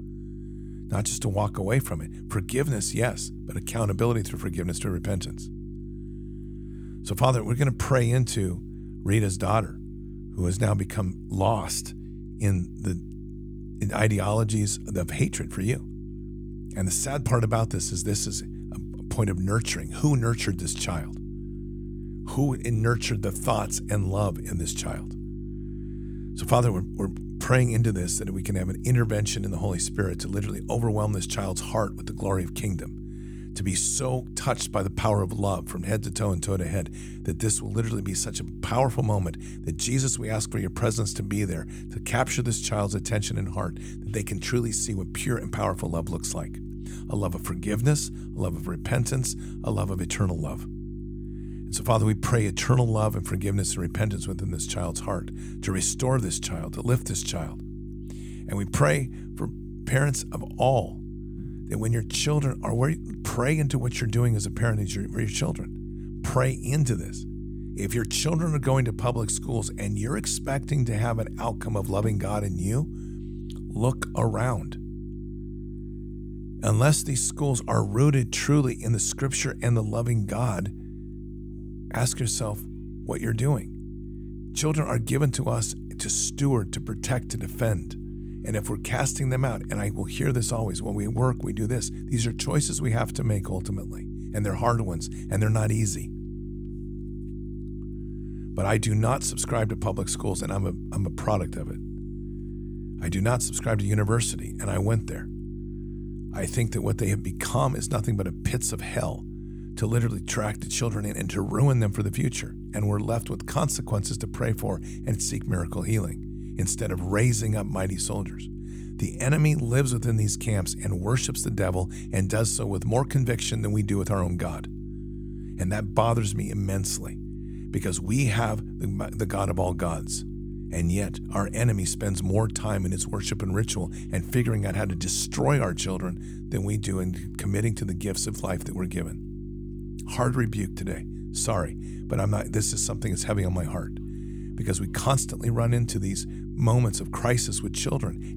not just to walk away from it. Forgiveness, yes, but accountability through forgiveness to repentance so father we're going to pray into rita's daughter who has now become lost in the in ideologies of the hatred for you and the sad part about this is this is a point of nurturing who nurtured this child who nurtured the thoughts and love in this child so father we're, we're praying into this that we can have an intervention in the holy spirit to literally overwhelm this child's heart with the glory of kingdom to be so touched by the power of love from head to toe and toe to head that this will literally be such a powerful moment that Jesus, we ask for your presence to be there to capture this child's attention and heart that they can truly see what pure and powerful love looks like a love of forgiveness, a love of repentance, a love of eternal love. And so, Father, we pray eternal love and forgiveness and repentance within this child's heart to restore this child, to lift this child. And we pray for parents of all. That when your children are, pray into what you're doing as a parent. for your children, pray into this. If your children are going to public schools and you're expecting to have an outcome of loving God in you, look around. Unless these schools are rooted truly in the Scripture and the loving God, ask yourself what you're doing. Children are given to us to steward, to protect, to defend. And if we're casting them out, and I will hear this always, when we work, we do this. These are choices we have to make ultimately, and they're hard ones, and they're not easy. But I do not subscribe to public schools and I'm a, I'm a product of it. I do not subscribe to university and I went there. I think that what they have become is nothing but a pits of hell to literally track the children in and to ruin them for the future. And we're left with consequences to pray for and seek miracle healing. Instead of raising up mighty soldiers. The enemy lives within these camps and worships the devil and does so with more conviction than we do with our own God. And that bothers me immensely because we have the, the God of all gods. And yet our enemy spends more time in his worship and ritual and figuring out how to destroy our children than we do in committing to the gifts of life that we're given. Hard rebuke today. Sorry, but I'm not this is something that's heavy on my heart. Because we constantly run into these moments of crisis with children,